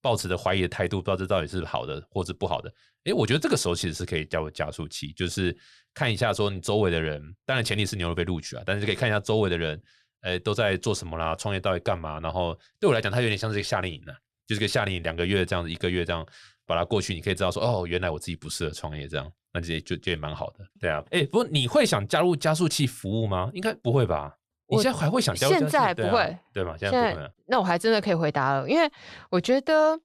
抱持着怀疑的态度，不知道这到底是好的或者是不好的。诶、欸，我觉得这个时候其实是可以加入加速器，就是看一下说你周围的人，当然前提是你会被录取啊。但是可以看一下周围的人，诶、欸、都在做什么啦？创业到底干嘛？然后对我来讲，它有点像这个夏令营呢、啊，就是个夏令营两个月这样子，一个月这样把它过去，你可以知道说哦，原来我自己不适合创业这样，那直接就就,就也蛮好的，对啊。诶、欸，不过你会想加入加速器服务吗？应该不会吧。我现在还会想交？我现在不会，对吗？现在那我还真的可以回答了，因为我觉得